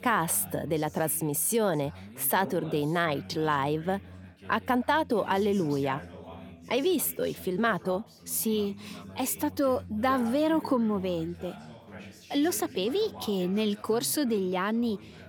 cast della trasmissione Saturday Night Live ha cantato Alleluia. Hai visto il filmato? Sì, è stato davvero commovente. Lo sapevi che nel corso degli anni